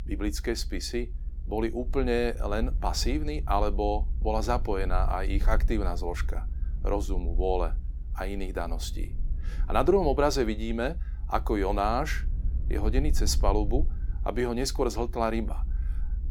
biblické spisy? boli úplne len pasívni, alebo bola zapojená aj ich aktívna zložka rozumu, vôle a iných daností. A na druhom obraze vidíme, ako Jonáš je hodený cez palubu, aby ho neskôr zhltla ryba.